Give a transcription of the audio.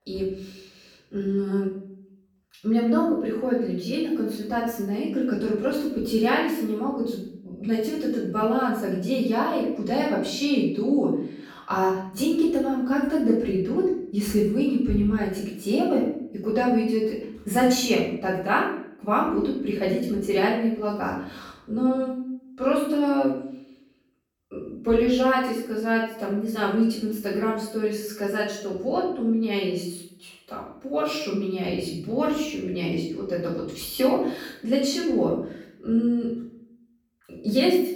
и у меня много приходит людей на консультации, на игры, которые просто потерялись и не могут найти вот этот баланс, а где я и куда я вообще иду. А деньги-то вам как тогда придут, если вы не понимаете, где вы и куда вы идете? Зачем тогда к вам будут приходить материальные блага? Ну, просто полежать и сказать, там, не знаю, выйти в Инстаграм сторис и сказать, что вот у меня есть Порш, у меня есть борщ, у меня есть вот это вот все. Для чего? Есть